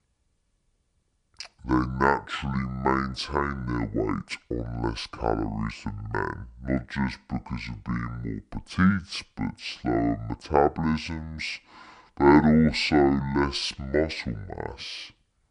They naturally maintain their weight on less calories than men, not just because of being more petite, but slower metabolisms, but also less muscle mass.